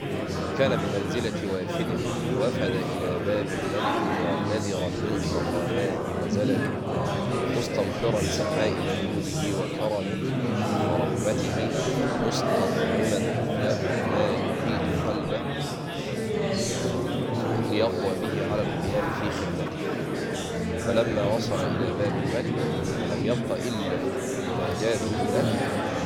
كان بمنزلة وافد وفد إلى باب الملك معتذرا من خطاياه وزلله، مستمطرا سحائب جوده وكرمه ورحمته، مستطعما له ما يقيت قلبه ليقوى به على القيام في خدمته. فلما وصل إلى باب الملك ولم يبق إلا مناجاته له